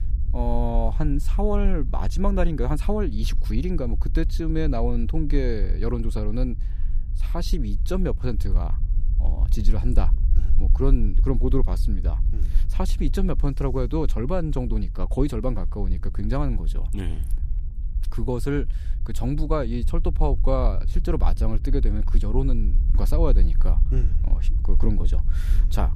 4월 마지막 날인가 한 4월 29일인가 뭐 그때쯤에 나온 통계 여론조사로는 42.몇 퍼센트가 어, 지지를 한다. 음. 뭐, 그런, 그런 보도를 봤습니다. 음. 42. 몇 퍼센트라고 해도 절반 정도니까, 거의 절반 가까우니까 굉장한 거죠. 음. 그것을, 그 정부가 이 철도 파업과 실제로 맞장을 뜨게 되면 그 여론과 싸워야 되니까, 음. 어, 그, 그런 거죠. 음. 자,